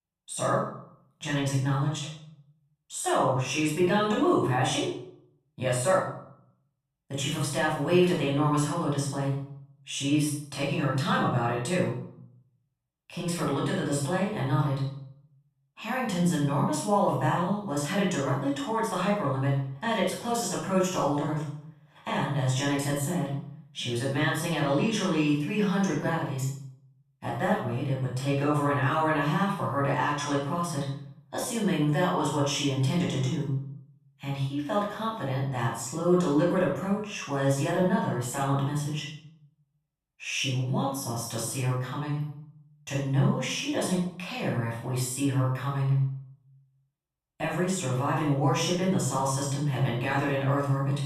Sir, Jennings acknowledged. So she's begun to move, has she? Yes, sir. The Chief of Staff waved at the enormous holo display. She's taking her time about it, too. Kingsford looked at the display and nodded. Harrington's enormous wall of battle was headed directly towards the hyperlimit at its closest approach to old Earth, and, as Jennings had said, she was advancing at a leisurely three hundred gravities. At that rate, it would take over an hour and a half for her to actually cross it, assuming that was what she intended to do, and he felt confident that slow, deliberate approach was yet another silent message. She wants us to see her coming, to know she doesn't care if we see her coming. Every surviving warship in the Sol system had been gathered in Earth orbit.